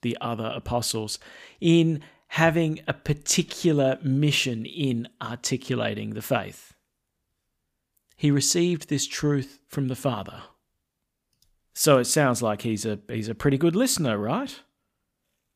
the other apostles in having a particular mission in articulating the faith. He received this truth from the Father. So it sounds like he's a, he's a pretty good listener, right?